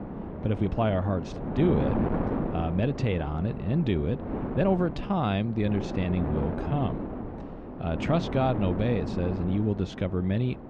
But if we apply our hearts to do it, uh, meditate on it and do it. Then, over time, the understanding will come. Uh, Trust God and obey. It says, and you will discover many